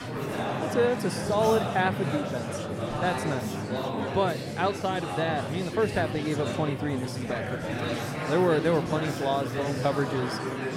That's a that's a solid half of defense. Yeah, sure. That's nice. But outside of that, I mean the first half they gave up twenty three, and this is a bad football team. There were there were plenty of flaws, blown coverages,